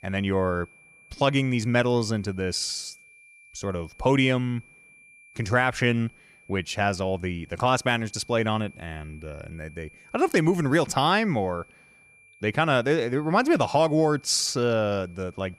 and then you're plugging these medals into this sort of podium contraption, which has all the, the class banners displayed on it. And uh, and they—I they, don't know if they move in real time or kind of it reminds me of the Hogwarts uh the like